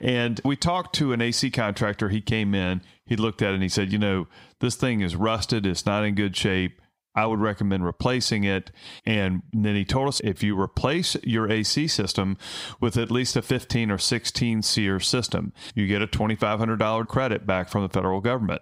and we talked to an ac contractor he came in he looked at it and he said you know this thing is rusted it's not in good shape i would recommend replacing it and then he told us if you replace your ac system with at least a 15 or 16 seer system you get a $2500 credit back from the federal